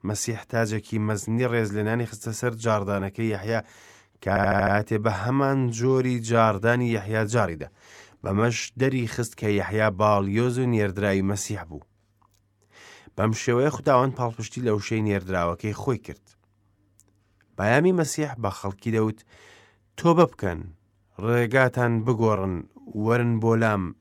مەسیحتاجێکی مەزنی ڕێزلێنانی خستە سەر جاردانەکەی یهەیە کاتێ بە هەمان جۆری جاردانی یەحیا جاریدا بەمەش دەری خست کە یحیا باڵ یۆز و نێردایی مەسیحبوو بەم شێوەیە خودتاوان پاڵپشتی لە وشەی نێردراوەکەی خۆی کرد بااممی مەسیح بە خەڵکی دەوت تۆ بەبکەن ڕێگاتان بگۆڕنوەرن بۆ لام